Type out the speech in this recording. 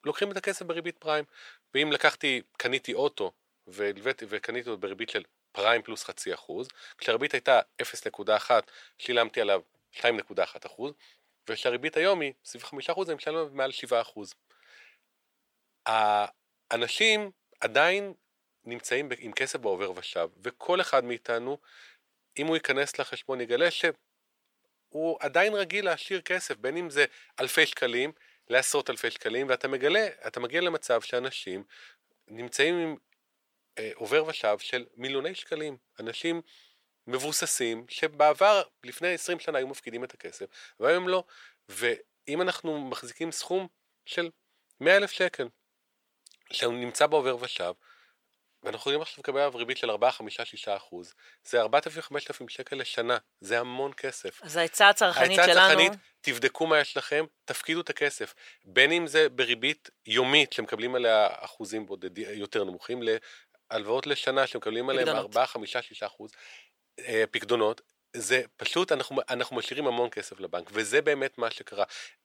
לוקחים את הכסף בריבית פריים. ואם לקחתי, קניתי אוטו, וקניתי אותו בריבית של פריים פלוס חצי אחוז, ושהריבית היום היא סביב חמישה אחוז, אני משלם מעל שבעה אחוז. האנשים עדיין נמצאים עם כסף בעובר ושב, וכל אחד מאיתנו, אם הוא ייכנס לחשבון, יגלה שהוא עדיין רגיל להשאיר כסף, בין אם זה אלפי שקלים לעשרות אלפי שקלים, ואתה מגלה, אתה מגיע למצב שאנשים נמצאים עם עובר אה, ושב של מיליוני שקלים. אנשים... מבוססים, שבעבר, לפני 20 שנה, היו מפקידים את הכסף, והיום לא. ואם אנחנו מחזיקים סכום של 100,000 שקל, שהוא נמצא בעובר ושב, ואנחנו יכולים עכשיו לקבל ריבית של 4-5-6%, אחוז, זה 4,000-5,000 שקל לשנה. זה המון כסף. אז ההיצע הצרכנית שלנו... ההיצע הצרכנית, תבדקו מה יש לכם, תפקידו את הכסף. בין אם זה בריבית יומית, שמקבלים עליה אחוזים בודד... יותר נמוכים, להלוואות לשנה, שמקבלים עליהם 4-5-6%. פקדונות, זה פשוט, אנחנו, אנחנו משאירים המון כסף לבנק, וזה באמת מה שקרה.